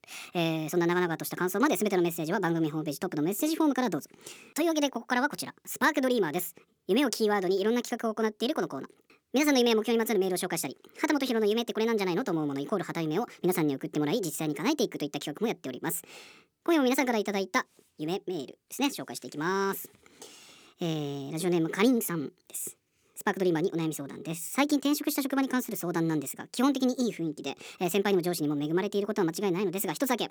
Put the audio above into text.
、えー、そんな長々とした感想まで全てのメッセージは番組ホームページトップのメッセージフォームからどうぞ。というわけでここからはこちらスパーーークドリーマーです夢をキーワードにいろんな企画を行っているこのコーナー。皆さんの夢や目標にまつわるメールを紹介したり「畑元博の夢ってこれなんじゃないの?」と思うものイコール畑夢を皆さんに送ってもらい実際に叶えていくといった企画もやっております。今夜も皆さんからいただいた夢メールですね紹介していきます。えー、ラジオネームかりんさんです。スパークドリーマーにお悩み相談です最近転職した職場に関する相談なんですが基本的にいい雰囲気で先輩にも上司にも恵まれていることは間違いないのですが一つだけ